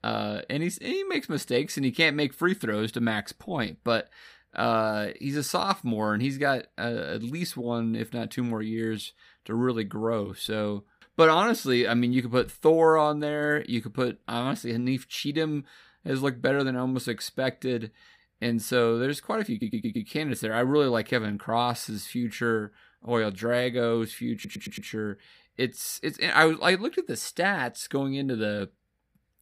uh, and, he's, and he makes mistakes and he can't make free throws to max point. But, uh, he's a sophomore, and he's got uh, at least one, if not two, more years to really grow. So, but honestly, I mean, you could put Thor on there. You could put honestly, Hanif Cheatham has looked better than I almost expected, and so there's quite a few candidates there. I really like Kevin Cross's future, Oil Drago's future. It's it's I I looked at the stats going into the